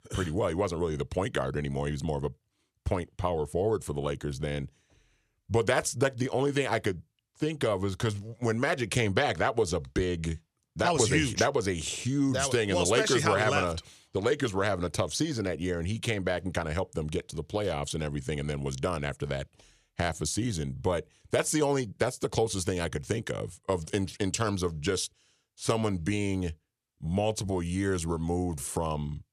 pretty well. He wasn't really the point guard anymore. He was more of a point power forward for the Lakers then. But that's like the only thing I could think of is because when Magic came back, that was a big. That, that, was huge. A, that was a huge was, thing and well, the Lakers were having a, the Lakers were having a tough season that year and he came back and kind of helped them get to the playoffs and everything and then was done after that half a season but that's the only that's the closest thing I could think of of in in terms of just someone being multiple years removed from